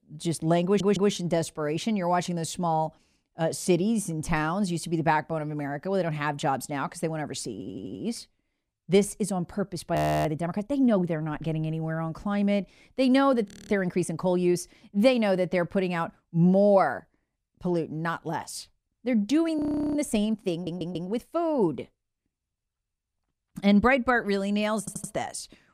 just languish in desperation. You're watching those small uh, cities and towns it used to be the backbone of America. Well, they don't have jobs now because they went overseas this is on purpose by the democrats. they know they're not getting anywhere on climate. they know that they're increasing coal use. they know that they're putting out more pollutant, not less. they're doing the same thing with food. and breitbart really nails this,